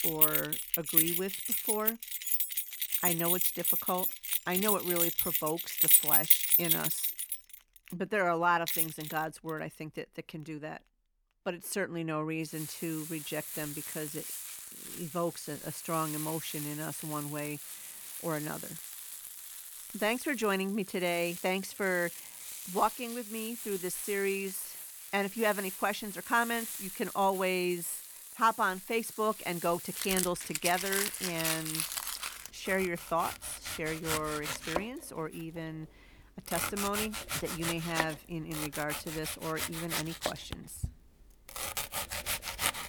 or agree with before. I know it's difficult. I know it really provokes the flesh in us. But there are a lot of things in God's word I think that that can do that. But it's certainly no reason to reject them because it evokes a, a strong emotion in us one way or another. Thanks for joining me today. Thanks for walking with me through this series and if you have any questions or comments, you can always hop on Facebook and go to Candles together and share your thoughts, share your experience, or even a testimony that you may have in, in regard to this, or even any questions.